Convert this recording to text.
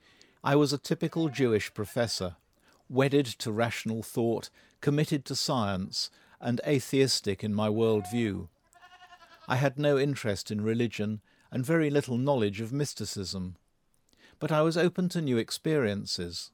I was a typical Jewish professor, wedded to rational thought, committed to science, and atheistic in my world view. I had no interest in religion and very little knowledge of mysticism, but I was open to new experiences,